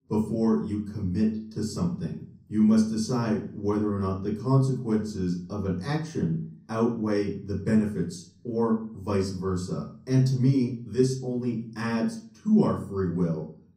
before you commit to something. You must decide whether or not the consequences of an action outweigh the benefits, or vice versa. And to me, this only adds to our free will,